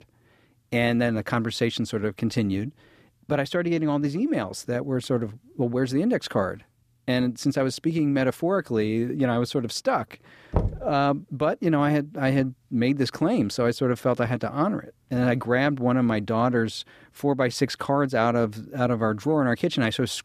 And then the conversation sort of continued. But I started getting all these emails that were sort of, well, where's the index card? And since I was speaking metaphorically, you know, I was sort of stuck. Uh, but you know, I had I had made this claim, so I sort of felt I had to honor it. And then I grabbed one of my daughter's four by six cards out of out of our drawer in our kitchen. I sort of